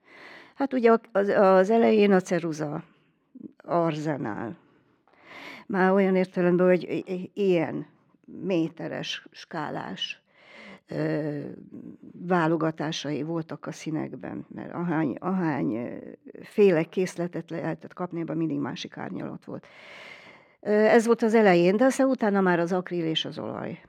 Hát ugye az, az elején a ceruza arzenál. Már olyan értelemben, hogy ilyen méteres skálás ö, válogatásai voltak a színekben, mert ahány, ahány féle készletet lehetett kapni, abban mindig másik árnyalat volt. Ez volt az elején, de aztán utána már az akril és az olaj.